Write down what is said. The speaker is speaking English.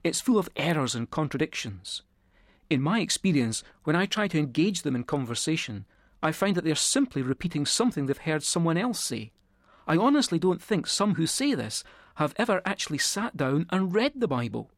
It's full of errors and contradictions. In my experience, when I try to engage them in conversation, I find that they're simply repeating something they've heard someone else say. I honestly don't think some who say this have ever actually sat down and read the Bible.